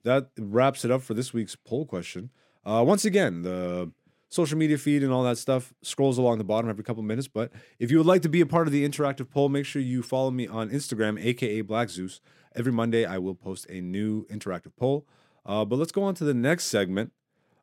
that wraps it up for this week's poll question. Uh, once again, the social media feed and all that stuff scrolls along the bottom every couple of minutes. But if you would like to be a part of the interactive poll, make sure you follow me on Instagram, aka Black Zeus. Every Monday, I will post a new interactive poll. Uh, but let's go on to the next segment,